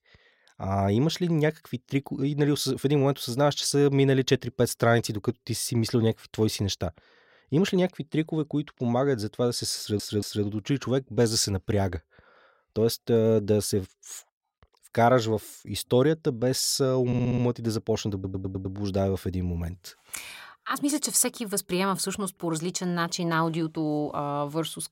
А, имаш ли някакви трикове. Нали, в един момент осъзнаваш, че са минали 4-5 страници, докато ти си мислил някакви твои си неща. Имаш ли някакви трикове, които помагат за това да се съсредоточи човек, без да се напряга? Тоест да се вкараш в историята, без умът ти да започне да блуждае в един момент. Аз мисля, че всеки възприема всъщност по различен начин аудиото върсус